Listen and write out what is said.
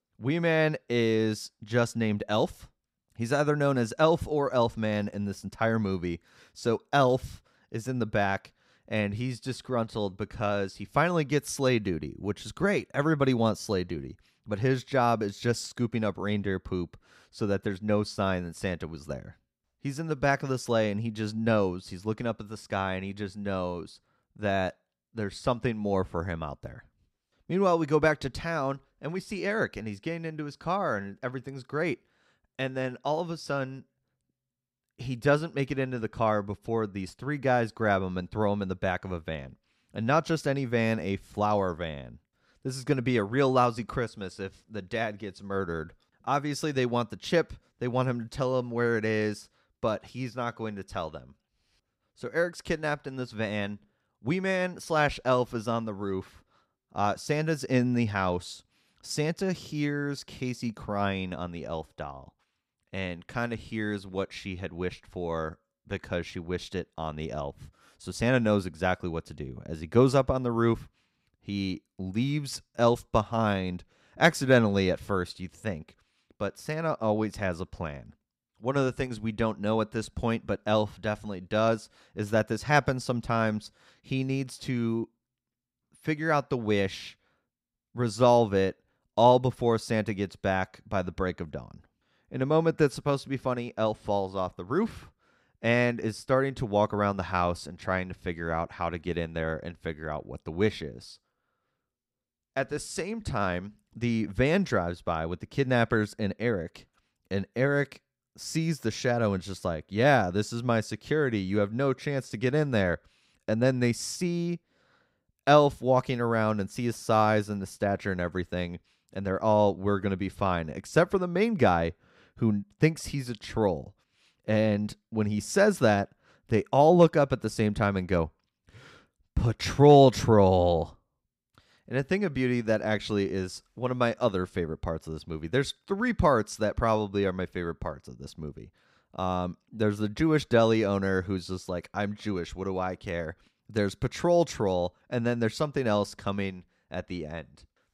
Wee Man is just named Elf. He's either known as Elf or Elf Man in this entire movie. So Elf is in the back, and he's disgruntled because he finally gets sleigh duty, which is great. Everybody wants sleigh duty, but his job is just scooping up reindeer poop so that there's no sign that Santa was there. He's in the back of the sleigh and he just knows. He's looking up at the sky and he just knows that there's something more for him out there. Meanwhile, we go back to town and we see Eric and he's getting into his car and everything's great. And then all of a sudden, he doesn't make it into the car before these three guys grab him and throw him in the back of a van. And not just any van, a flower van. This is going to be a real lousy Christmas if the dad gets murdered. Obviously, they want the chip, they want him to tell them where it is. But he's not going to tell them. So Eric's kidnapped in this van. Wee Man slash Elf is on the roof. Uh, Santa's in the house. Santa hears Casey crying on the Elf doll and kind of hears what she had wished for because she wished it on the Elf. So Santa knows exactly what to do. As he goes up on the roof, he leaves Elf behind accidentally at first, you'd think. But Santa always has a plan one of the things we don't know at this point but elf definitely does is that this happens sometimes he needs to figure out the wish resolve it all before Santa gets back by the break of dawn in a moment that's supposed to be funny elf falls off the roof and is starting to walk around the house and trying to figure out how to get in there and figure out what the wish is at the same time the van drives by with the kidnappers and eric and eric Sees the shadow and is just like, Yeah, this is my security. You have no chance to get in there. And then they see Elf walking around and see his size and the stature and everything. And they're all, We're going to be fine. Except for the main guy who thinks he's a troll. And when he says that, they all look up at the same time and go, Patrol troll and a thing of beauty that actually is one of my other favorite parts of this movie there's three parts that probably are my favorite parts of this movie um, there's the jewish deli owner who's just like i'm jewish what do i care there's patrol troll and then there's something else coming at the end